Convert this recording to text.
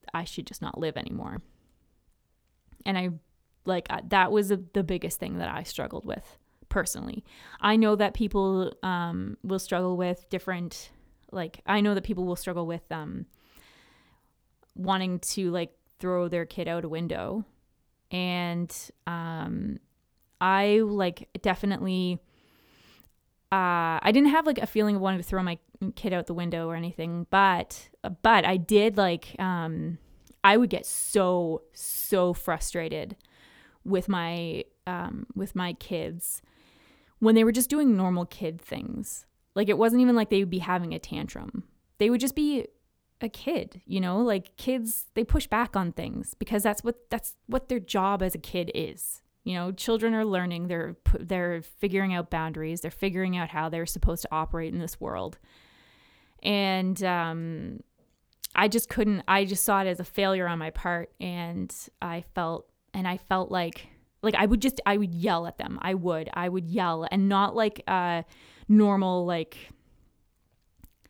I should just not live anymore. And I, like that was the biggest thing that I struggled with personally. I know that people um, will struggle with different. Like I know that people will struggle with um, wanting to like throw their kid out a window, and um, I like definitely. Uh, I didn't have like a feeling of wanting to throw my kid out the window or anything, but but I did like um, I would get so so frustrated with my um, with my kids when they were just doing normal kid things like it wasn't even like they would be having a tantrum they would just be a kid you know like kids they push back on things because that's what that's what their job as a kid is you know children are learning they're they're figuring out boundaries they're figuring out how they're supposed to operate in this world and um i just couldn't i just saw it as a failure on my part and i felt and i felt like like i would just i would yell at them i would i would yell and not like a normal like